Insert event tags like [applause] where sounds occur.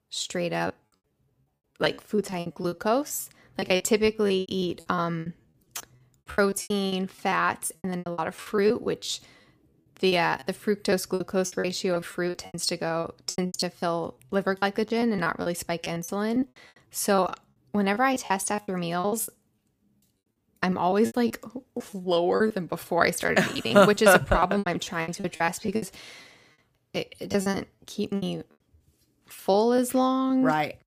straight up. Like food and glucose, like I typically eat um, protein, fat, and then a lot of fruit. Which the uh, the fructose glucose ratio of fruit tends to go tends to fill liver glycogen and not really spike insulin. So whenever I test after meals, I'm always like lower than before I started eating, [laughs] which is a problem I'm trying to address because it, it doesn't keep me full as long, right?